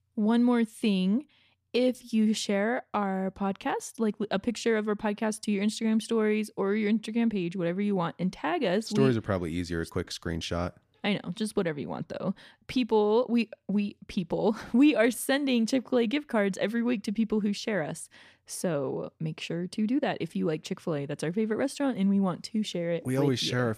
one more thing if you share our podcast like a picture of our podcast to your instagram stories or your instagram page whatever you want and tag us stories with- are probably easier a quick screenshot I know, just whatever you want though. People, we, we, people, we are sending Chick fil A gift cards every week to people who share us. So make sure to do that if you like Chick fil A. That's our favorite restaurant and we want to share it. We with always share you.